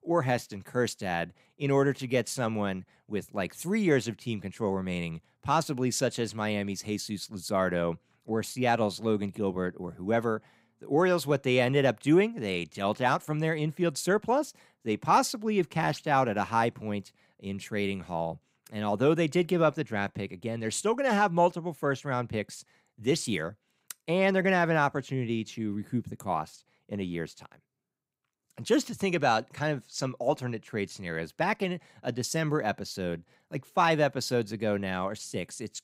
or Heston Kerstad, in order to get someone with like three years of team control remaining, possibly such as Miami's Jesus Lizardo or Seattle's Logan Gilbert or whoever. The Orioles, what they ended up doing, they dealt out from their infield surplus. They possibly have cashed out at a high point in trading hall. And although they did give up the draft pick, again, they're still going to have multiple first round picks this year, and they're going to have an opportunity to recoup the cost in a year's time. Just to think about kind of some alternate trade scenarios, back in a December episode, like five episodes ago now or six, it's,